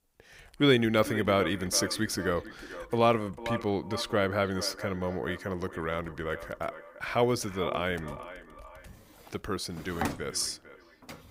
really knew nothing about even six weeks ago. A lot of people describe having this kind of moment where you kind of look around and be like, "How is it that I'm the person doing this?"